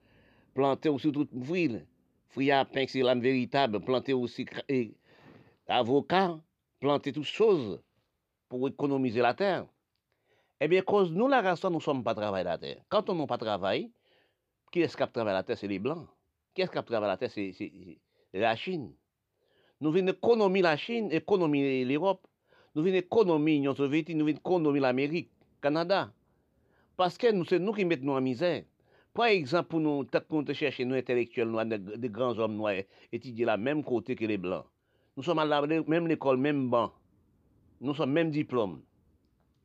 planter aussi toutes fruits fruits à pince l'âme véritable, planter aussi avocats, planter toutes choses pour économiser la terre. Eh bien, cause nous, la race, nous ne sommes pas travaillés la terre. Quand on n'a pas travaillé, qui est-ce qui travaille la terre C'est les Blancs. Qui est-ce qui travaille la terre C'est, c'est, c'est, c'est la Chine. Nous venons économiser la Chine, économiser l'Europe. Nous venons économiser l'Union soviétique, nous l'Amérique, le Canada. Parce que nous, c'est nous qui mettons en misère. Par exemple, nous nous, chercher nous intellectuels, des grands hommes noirs, ils de la même côté que les Blancs. Nou som an labre, menm l'ekol, menm ban. Nou som menm diplom.